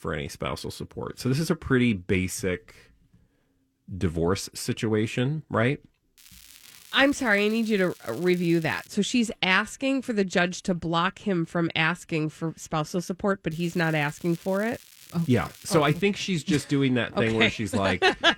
any spousal support. So this is a pretty basic divorce situation, right? I'm sorry, I need you to review that. So she's asking for the judge to block him from asking for spousal support, but he's not asking for it. Okay. Yeah, so okay. I think she's just doing that thing okay. where she's like,